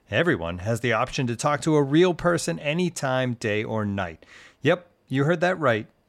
everyone has the option to talk to a real person anytime, day or night. Yep, you heard that right.